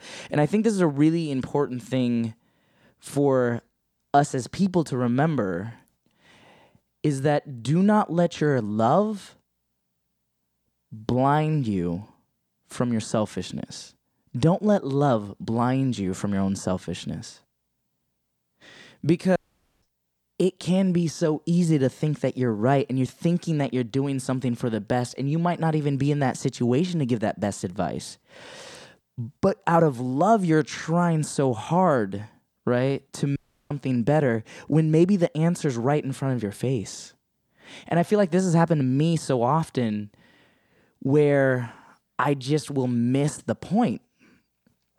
And I think this is a really important thing for us as people to remember is that do not let your love blind you from your selfishness. Don't let love blind you from your own selfishness. Because it can be so easy to think that you're right and you're thinking that you're doing something for the best, and you might not even be in that situation to give that best advice. But out of love, you're trying so hard, right, to something better when maybe the answer's right in front of your face. And I feel like this has happened to me so often, where I just will miss the point.